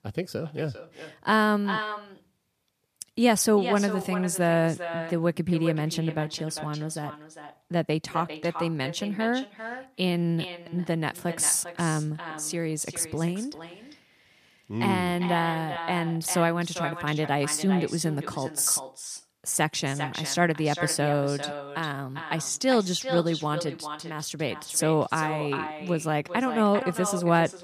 i think so yeah Um. yeah so one of the things that the wikipedia mentioned about teal swan was that that they talked that they mentioned her in the netflix um, series explained mm. And uh, and so i went to try to find it i assumed it was in the cults section i started the episode um, i still just really wanted to masturbate so i was like i don't know if this is what